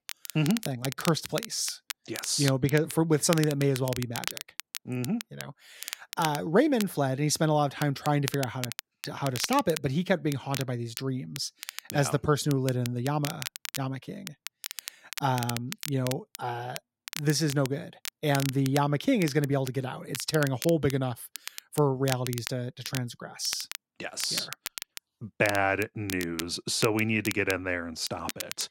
mm-hmm. thing, like cursed place. Yes, you know, because for, with something that may as well be magic. Mm-hmm. You know, uh, Raymond fled, and he spent a lot of time trying to figure out how to, to how to stop it. But he kept being haunted by these dreams. Yeah. As the person who lit in the Yama, Yama King, um, you know, uh, this is no good, and the Yama King is going to be able to get out. It's tearing a hole big enough for realities to, to transgress. Yes. Here. Bad news. So we need to get in there and stop it.